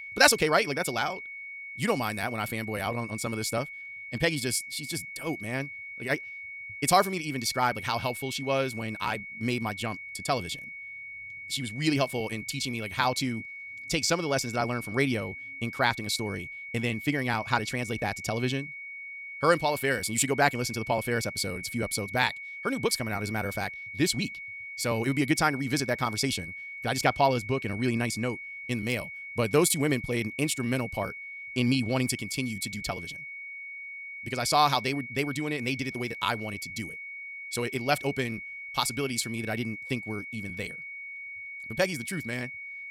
But that's okay, right? Like that's allowed. You don't mind that when I fanboy out on on some of this stuff. And Peggy's just she's just dope, man. Like I it's hard for me to even describe like how helpful she was when I made my jump to television she was really helpful in teaching me like how to take some of the lessons that i learned from radio in crafting a story and then figuring out how to translate that to television her and paula ferris and you should go back and listen to the paula ferris episode it's a few episodes back her new book's coming out as a matter of fact this week so it would be a good time to revisit that conversation because i just got paula's book and a really nice note in the mail but those two women played an instrumental part in me wanting to continue to do television. Because I saw how they were, they were doing it and they did it the way that I wanted to do it. So it, it left open possibilities for me that I didn't think were even there. But Peggy's the truth, man.